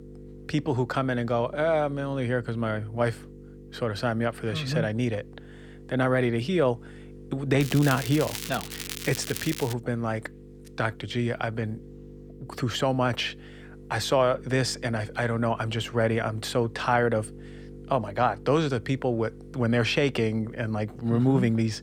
people who come in and go eh, i'm only here cuz my wife sort of signed me up for this mm-hmm. she said i need it they're not ready to heal they do not heal no it's the people who've been like dr g i've been through so much i saw this and i i don't know i'm just ready i'm so tired of Oh my god, those are the people with when they're shaking and like removing mm-hmm. these